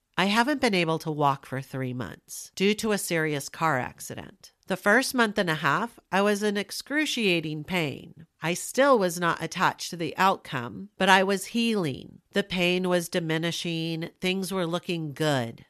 I haven't been able to walk for three months due to a serious car accident. The first month and a half, I was in excruciating pain. I still was not attached to the outcome, but I was healing. The pain was diminishing. Things were looking good.